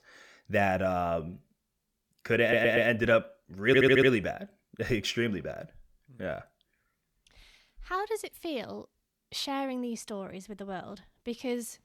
that um, could have ended up really bad, extremely bad. Yeah. How does it feel sharing these stories with the world? Because